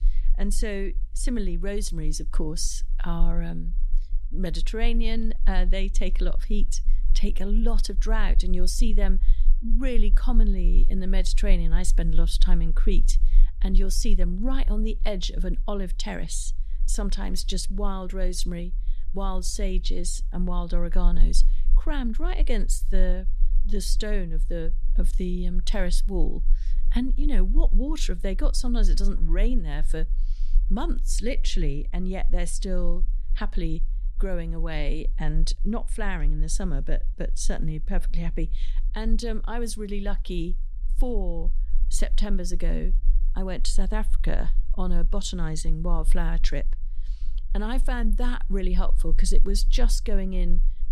And so, similarly, rosemaries, of course, are um, Mediterranean. Uh, they take a lot of heat, take a lot of drought, and you'll see them really commonly in the Mediterranean. I spend a lot of time in Crete, and you'll see them right on the edge of an olive terrace, sometimes just wild rosemary, wild sages, and wild oreganos crammed right against the, the stone of the, of the um, terrace wall. And you know what water have they got? Sometimes it doesn't rain there for months, literally, and yet they're still happily growing away and not flowering in the summer, but but certainly perfectly happy. And um, I was really lucky four September's ago. I went to South Africa on a botanizing wildflower trip, and I found that really helpful because it was just going in